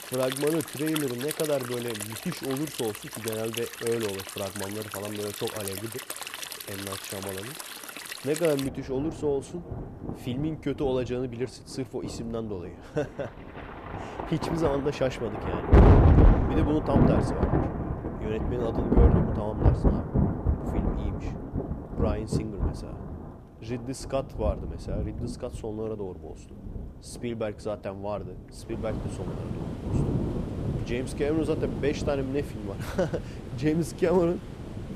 fragmanı, trailerı ne kadar böyle müthiş olursa olsun ki genelde öyle olur fragmanları falan böyle çok alevlidir M. Night Shyamalan'ın ne kadar müthiş olursa olsun filmin kötü olacağını bilirsin. Sırf o isimden dolayı. Hiçbir zaman da şaşmadık yani. Bir de bunun tam tersi vardır. Yönetmenin adını gördü mü tamam dersin abi. Bu film iyiymiş. Brian Singer mesela. Ridley Scott vardı mesela. Ridley Scott sonlara doğru bozdu. Spielberg zaten vardı. Spielberg de sonlara doğru bozdu. James Cameron zaten 5 tane ne film var? James Cameron